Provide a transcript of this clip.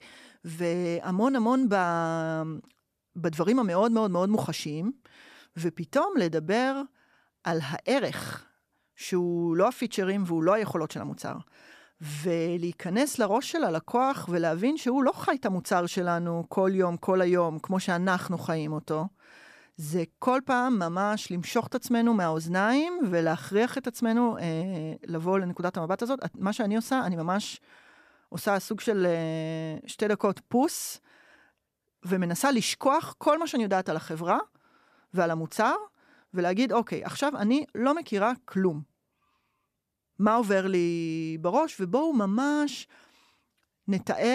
והמון המון ב- בדברים המאוד מאוד מאוד, מאוד מוחשיים. ופתאום לדבר, על הערך שהוא לא הפיצ'רים והוא לא היכולות של המוצר. ולהיכנס לראש של הלקוח ולהבין שהוא לא חי את המוצר שלנו כל יום כל היום כמו שאנחנו חיים אותו. זה כל פעם ממש למשוך את עצמנו מהאוזניים ולהכריח את עצמנו אה, לבוא לנקודת המבט הזאת את, מה שאני עושה אני ממש עושה סוג של אה, שתי דקות פוס. ומנסה לשכוח כל מה שאני יודעת על החברה. ועל המוצר. ולהגיד אוקיי עכשיו אני לא מכירה כלום. מה עובר לי בראש ובואו ממש